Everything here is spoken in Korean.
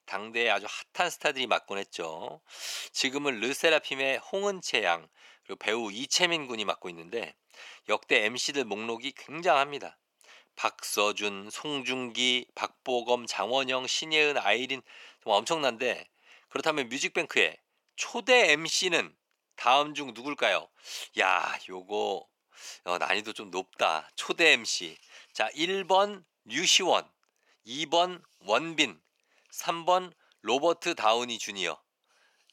당대에 아주 핫한 스타들이 맡곤 했죠. 지금은 르세라핌의 홍은채 양, 그리고 배우 이채민 군이 맡고 있는데, 역대 MC들 목록이 굉장합니다. 박서준, 송중기, 박보검, 장원영, 신혜은 아이린. 엄청난데. 그렇다면 뮤직뱅크의 초대 MC는 다음 중 누굴까요? 야, 요거 난이도 좀 높다. 초대 MC. 자, 1번 류시원, 2번 원빈, 3번 로버트 다우니 주니어.